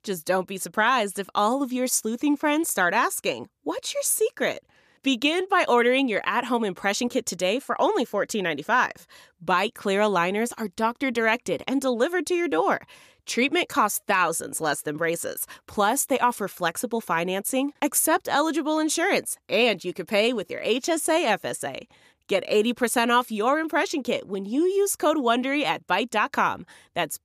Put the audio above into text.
Just don't be surprised if all of your sleuthing friends start asking, "What's your secret?" Begin by ordering your at-home impression kit today for only 14.95. BiteClear Aligners are doctor directed and delivered to your door. Treatment costs thousands less than braces, plus they offer flexible financing, accept eligible insurance, and you can pay with your HSA/FSA. Get 80% off your impression kit when you use code WONDERY at bite.com. That's